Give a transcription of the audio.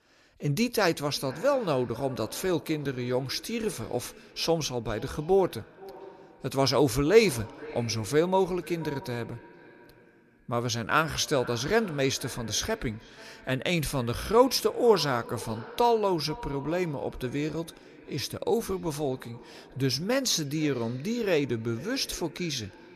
In die tijd was dat wel nodig, omdat veel kinderen jong stierven, of soms al bij de geboorte. Het was overleven om zoveel mogelijk kinderen te hebben. Maar we zijn aangesteld als rentmeester van de schepping, en een van de grootste oorzaken van talloze problemen op de wereld. Is de overbevolking. Dus mensen die er om die reden bewust voor kiezen